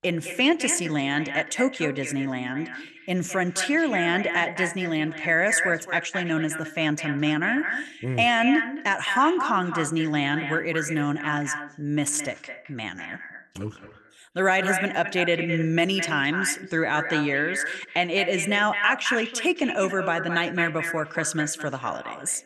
in Fantasyland at Tokyo Disneyland, in Frontierland at Disneyland Paris where it's actually known as the Phantom Manor, mm. and at Hong Kong Disneyland where it is known as Mystic Manor. Okay. The ride has been updated many times throughout the years, and it is now actually taken over by the Nightmare Before Christmas for the holidays.